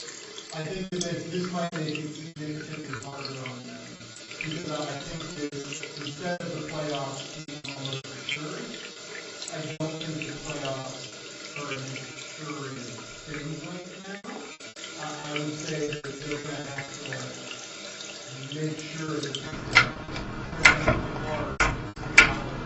I think that this this might make it significantly harder on them because I, I think that instead of the playoffs being almost assured, I don't think the playoffs are an assured thing right now. I, I would say that they're gonna have to like make sure that they stay out of play in. Like they're gonna have to play hard to stay out of